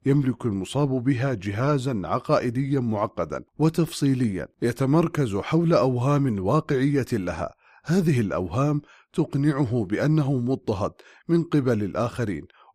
يملك المصاب بها جهازا عقائديا معقدا وتفصيليا يتمركز حول اوهام واقعيه لها هذه الاوهام تقنعه بانه مضطهد من قبل الاخرين